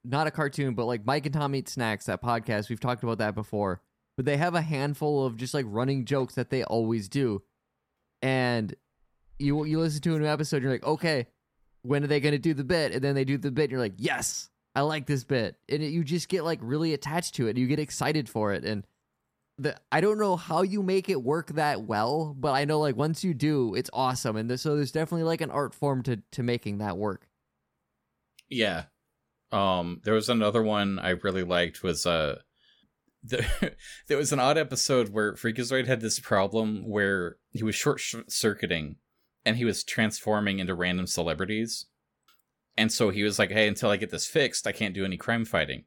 not a cartoon, but like Mike and Tom Eat Snacks, that podcast, we've talked about that before. But they have a handful of just like running jokes that they always do. And you, you listen to a new episode, you're like, okay, when are they going to do the bit? And then they do the bit, and you're like, yes, I like this bit. And it, you just get like really attached to it, and you get excited for it. And the, i don't know how you make it work that well but i know like once you do it's awesome and this, so there's definitely like an art form to, to making that work yeah um there was another one i really liked was uh the there was an odd episode where freakazoid had this problem where he was short circuiting and he was transforming into random celebrities and so he was like hey until i get this fixed i can't do any crime fighting